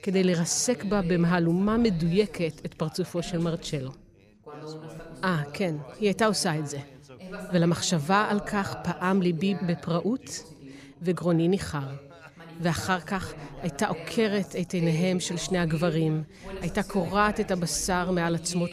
כדי לרסק בה במהלומה מדויקת את פרצופו של מרצלו. אה, כן, היא הייתה עושה את זה. ולמחשבה על כך פעם ליבי בפראות, וגרוני ניחר. ואחר כך הייתה עוקרת את עיניהם של שני הגברים, הייתה כורעת את הבשר מעל עצמות